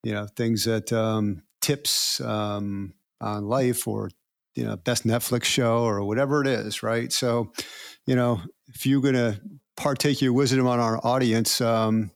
you know, things that, um, tips, um, on life or, you know, best Netflix show or whatever it is. Right. So, you know, if you're going to partake your wisdom on our audience, um,